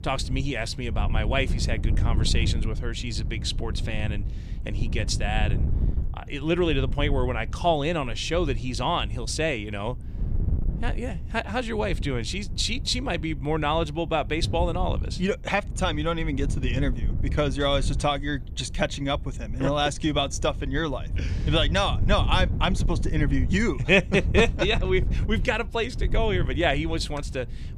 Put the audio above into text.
talks to me he asks me about my wife he's had good conversations with her she's a big sports fan and and he gets that and uh, it literally to the point where when I call in on a show that he's on he'll say you know yeah, yeah, how's your wife doing? She's she, she might be more knowledgeable about baseball than all of us. You know, half the time you don't even get to the interview because you're always just talking, you're just catching up with him, and he'll ask you about stuff in your life. He'll be like, no, no, I'm, I'm supposed to interview you. yeah, we've we've got a place to go here, but yeah, he just wants to